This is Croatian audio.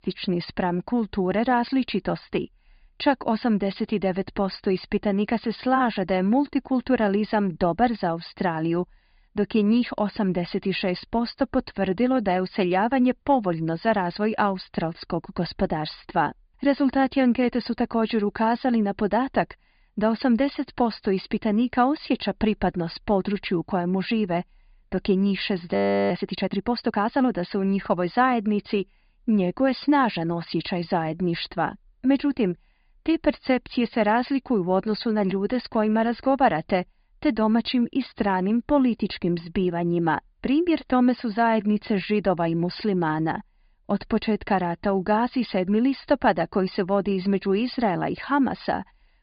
spram kulture različitosti Čak 89% ispitanika se slaže da je multikulturalizam dobar za Australiju, dok je njih 86% potvrdilo da je useljavanje povoljno za razvoj australskog gospodarstva. Rezultati ankete su također ukazali na podatak da 80% ispitanika osjeća pripadnost području u kojemu žive, dok je njih 64% kazalo da se u njihovoj zajednici njegove snažan osjećaj zajedništva. Međutim, te percepcije se razlikuju u odnosu na ljude s kojima razgovarate, te domaćim i stranim političkim zbivanjima. Primjer tome su zajednice Židova i muslimana. Od početka rata u Gazi 7. listopada koji se vodi između Izraela i Hamasa,